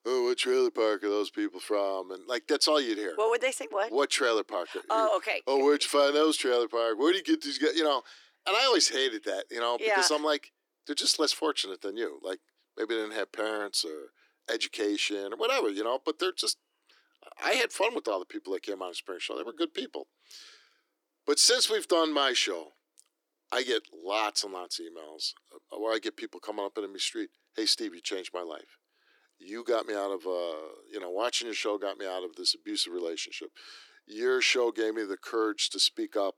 Oh, what trailer park are those people from? And like, that's all you'd hear. What would they say? What? What trailer park? Are oh, you? okay. Oh, where'd you find those trailer park? Where do you get these guys? You know, and I always hated that, you know, yeah. because I'm like, they're just less fortunate than you. Like, maybe they didn't have parents or education or whatever, you know, but they're just, I had fun with all the people that came on the Spring Show. They were good people. But since we've done my show, I get lots and lots of emails where I get people coming up into my street. Hey, Steve, you changed my life. You got me out of uh, you know, watching your show got me out of this abusive relationship. Your show gave me the courage to speak up